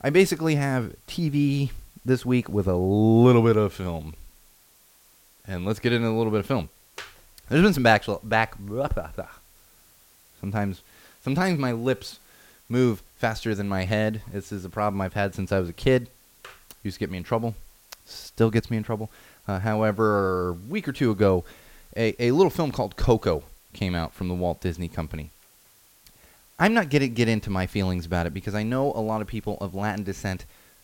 i basically have tv this week with a little bit of film and let's get into a little bit of film there's been some back, back sometimes sometimes my lips move faster than my head this is a problem i've had since i was a kid it used to get me in trouble still gets me in trouble uh, however a week or two ago a, a little film called coco came out from the walt disney company I'm not gonna get into my feelings about it because I know a lot of people of Latin descent,